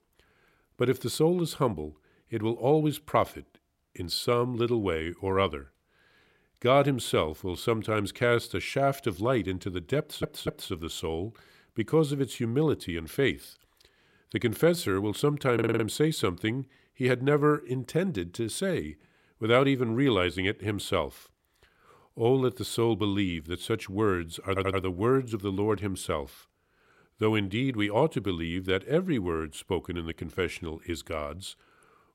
But if the soul is humble, it will always profit in some little way or other. God Himself will sometimes cast a shaft of light into the depths of the soul because of its humility and faith. The confessor will sometimes say something he had never intended to say. Without even realizing it himself. Oh, let the soul believe that such words are the words of the Lord Himself. Though indeed we ought to believe that every word spoken in the confessional is God's,